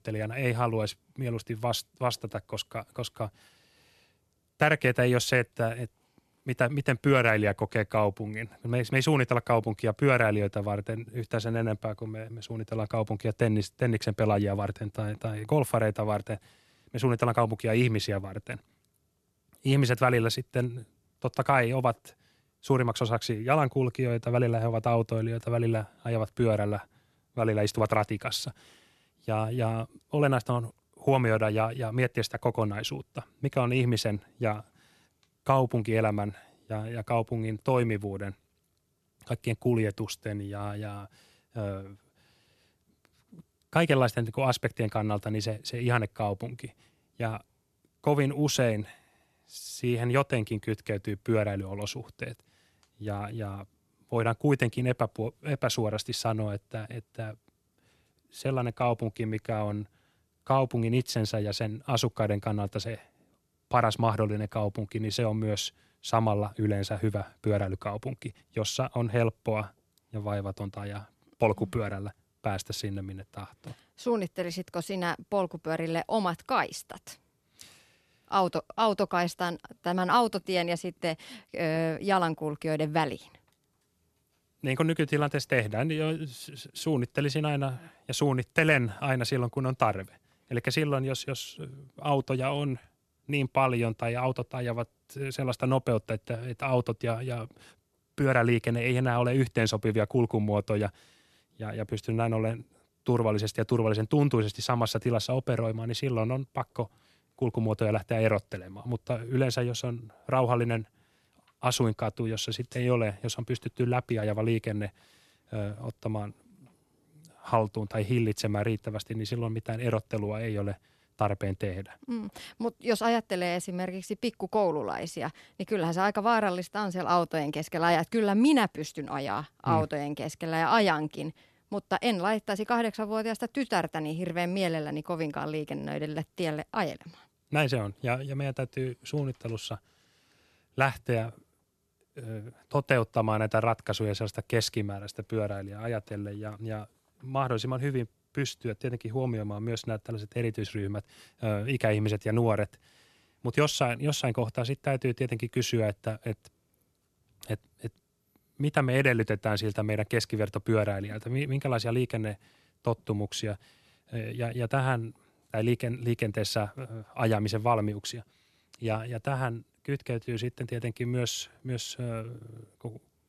ei haluaisi mieluusti vastata, koska, koska tärkeintä ei ole se, että, että mitä, miten pyöräilijä kokee kaupungin. Me ei suunnitella kaupunkia pyöräilijöitä varten yhtään sen enempää kuin me, me suunnitellaan kaupunkia tennis, tenniksen pelaajia varten tai, tai golfareita varten. Me suunnitellaan kaupunkia ihmisiä varten. Ihmiset välillä sitten totta kai ovat suurimmaksi osaksi jalankulkijoita, välillä he ovat autoilijoita, välillä ajavat pyörällä, välillä istuvat ratikassa. Ja, ja olennaista on huomioida ja, ja miettiä sitä kokonaisuutta, mikä on ihmisen ja kaupunkielämän ja, ja kaupungin toimivuuden, kaikkien kuljetusten ja, ja ö, kaikenlaisten niin aspektien kannalta, niin se, se ihanne kaupunki Ja kovin usein siihen jotenkin kytkeytyy pyöräilyolosuhteet. Ja, ja voidaan kuitenkin epä, epäsuorasti sanoa, että, että Sellainen kaupunki, mikä on kaupungin itsensä ja sen asukkaiden kannalta se paras mahdollinen kaupunki, niin se on myös samalla yleensä hyvä pyöräilykaupunki, jossa on helppoa ja vaivatonta ja polkupyörällä päästä sinne, minne tahtoo. Suunnittelisitko sinä polkupyörille omat kaistat Auto, Autokaistan tämän autotien ja sitten ö, jalankulkijoiden väliin? Niin kuin nykytilanteessa tehdään, niin jo suunnittelisin aina ja suunnittelen aina silloin, kun on tarve. Eli silloin, jos, jos autoja on niin paljon tai autot ajavat sellaista nopeutta, että, että autot ja, ja pyöräliikenne ei enää ole yhteensopivia kulkumuotoja ja, ja pystyy näin ollen turvallisesti ja turvallisen tuntuisesti samassa tilassa operoimaan, niin silloin on pakko kulkumuotoja lähteä erottelemaan. Mutta yleensä, jos on rauhallinen asuinkatu, jossa sitten ei ole, jos on pystytty läpi ajava liikenne ö, ottamaan haltuun tai hillitsemään riittävästi, niin silloin mitään erottelua ei ole tarpeen tehdä. Mm. Mutta jos ajattelee esimerkiksi pikkukoululaisia, niin kyllähän se aika vaarallista on autojen keskellä ajaa. Kyllä minä pystyn ajaa autojen mm. keskellä ja ajankin, mutta en laittaisi kahdeksanvuotiaista tytärtäni hirveän mielelläni kovinkaan liikennöidelle tielle ajelemaan. Näin se on. ja, ja meidän täytyy suunnittelussa lähteä Toteuttamaan näitä ratkaisuja sellaista keskimääräistä pyöräilijää ajatellen. Ja, ja mahdollisimman hyvin pystyä tietenkin huomioimaan myös nämä tällaiset erityisryhmät, ikäihmiset ja nuoret. Mutta jossain, jossain kohtaa sitten täytyy tietenkin kysyä, että, että, että, että, että mitä me edellytetään siltä meidän keskivertopyöräilijältä, minkälaisia liikennetottumuksia ja, ja tähän tai liike, liikenteessä ajamisen valmiuksia. Ja, ja tähän. Kytkeytyy sitten tietenkin myös, myös